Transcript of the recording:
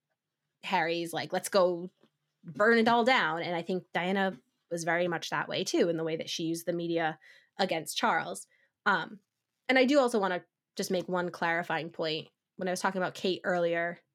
harry's like let's go burn it all down and i think Diana was very much that way too in the way that she used the media against charles um and i do also want to just make one clarifying point when i was talking about kate earlier